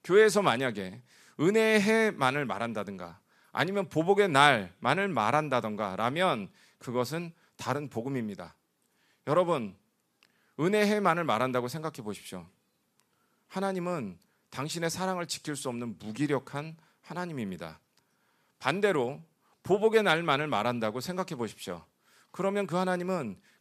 교회에서 만약에 은혜의 해만을 말한다든가 아니면 보복의 날만을 말한다든가라면 그것은 다른 복음입니다. 여러분, 은혜해만을 말한다고 생각해 보십시오. 하나님은 당신의 사랑을 지킬 수 없는 무기력한 하나님입니다. 반대로 보복의 날만을 말한다고 생각해 보십시오. 그러면 그 하나님은